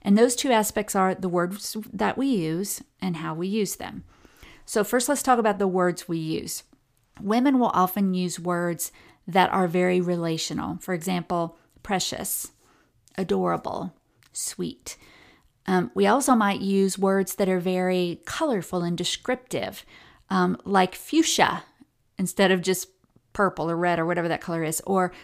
And those two aspects are the words that we use and how we use them. So, first, let's talk about the words we use. Women will often use words that are very relational. For example, precious, adorable, sweet. Um, we also might use words that are very colorful and descriptive, um, like fuchsia, instead of just purple or red or whatever that color is or